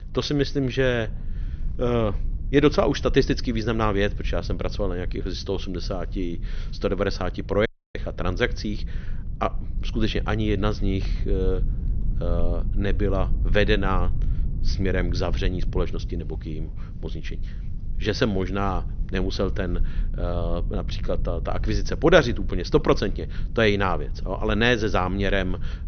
to si myslím, že je docela už statisticky významná věc, protože já jsem pracoval na nějakých 180, 190 projektech a transakcích, a skutečně ani jedna z nich nebyla vedena směrem k zavření společnosti nebo k jejím zničení, Že se možná nemusel ten, například ta, ta akvizice podařit úplně stoprocentně, to je jiná věc, ale ne ze záměrem